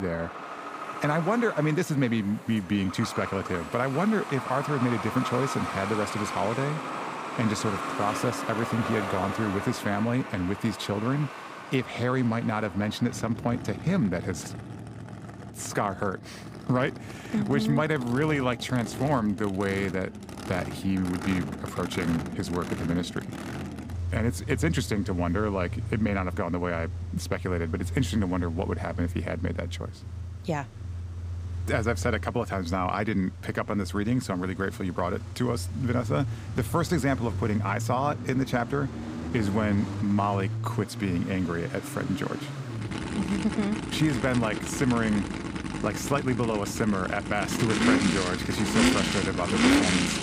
there. And I wonder, I mean, this is maybe me being too speculative, but I wonder if Arthur had made a different choice and had the rest of his holiday. And just sort of process everything he had gone through with his family and with these children, if Harry might not have mentioned at some point to him that his scar hurt, right? Mm-hmm. Which might have really like transformed the way that, that he would be approaching his work at the ministry. And it's it's interesting to wonder, like it may not have gone the way I speculated, but it's interesting to wonder what would happen if he had made that choice. Yeah. As I've said a couple of times now, I didn't pick up on this reading, so I'm really grateful you brought it to us, Vanessa. The first example of quitting I saw in the chapter is when Molly quits being angry at Fred and George. she has been like simmering like slightly below a simmer at best with Fred and George because she's so frustrated about their performance